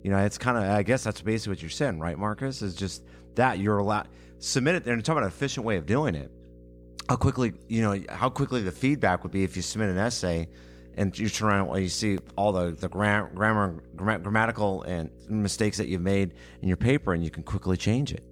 You know, it's kind of, I guess that's basically what you're saying, right, Marcus? Is just that you're allowed submit it there and talk about an efficient way of doing it. How quickly, you know, how quickly the feedback would be if you submit an essay and you turn around and well, you see all the, the gram, grammar, grammatical and mistakes that you've made in your paper and you can quickly change it.